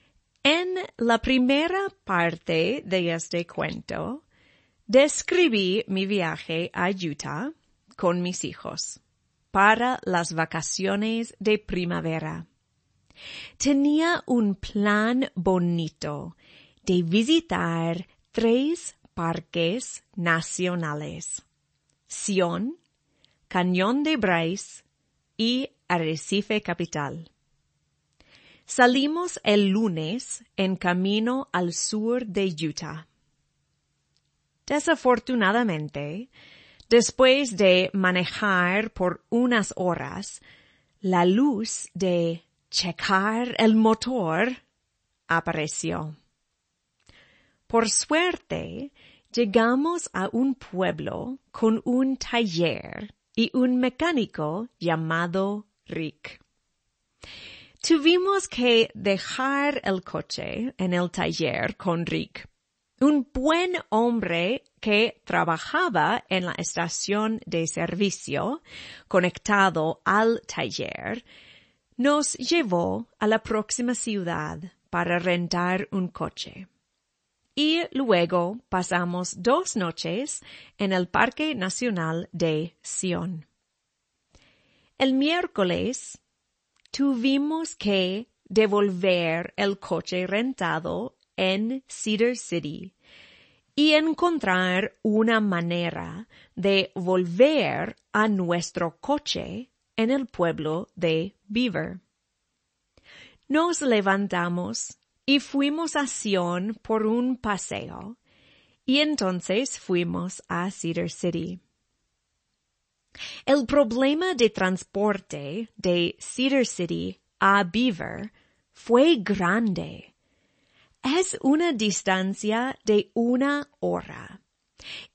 En la primera parte de este cuento, describí mi viaje a Utah con mis hijos para las vacaciones de primavera. Tenía un plan bonito. De visitar tres parques nacionales: Sion, Cañón de Bryce y Arrecife Capital. Salimos el lunes en camino al sur de Utah. Desafortunadamente, después de manejar por unas horas, la luz de checar el motor apareció. Por suerte, llegamos a un pueblo con un taller y un mecánico llamado Rick. Tuvimos que dejar el coche en el taller con Rick. Un buen hombre que trabajaba en la estación de servicio conectado al taller nos llevó a la próxima ciudad para rentar un coche. Y luego pasamos dos noches en el Parque Nacional de Sion. El miércoles tuvimos que devolver el coche rentado en Cedar City y encontrar una manera de volver a nuestro coche en el pueblo de Beaver. Nos levantamos. Y fuimos a Sion por un paseo. Y entonces fuimos a Cedar City. El problema de transporte de Cedar City a Beaver fue grande. Es una distancia de una hora.